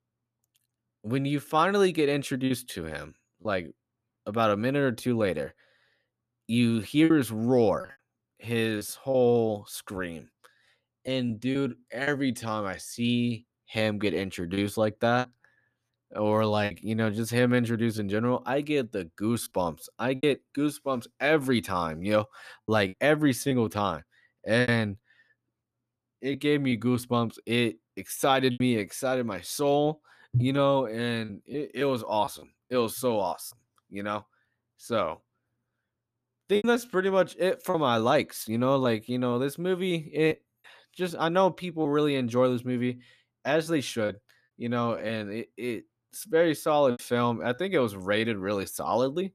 when you finally get introduced to him, like about a minute or two later, you hear his roar his whole scream. And dude, every time I see him get introduced like that, or, like, you know, just him introduced in general, I get the goosebumps. I get goosebumps every time, you know, like every single time. And it gave me goosebumps. It excited me, excited my soul, you know, and it, it was awesome. It was so awesome, you know. So, I think that's pretty much it for my likes, you know, like, you know, this movie, it just, I know people really enjoy this movie as they should, you know, and it, it, it's a very solid film. I think it was rated really solidly.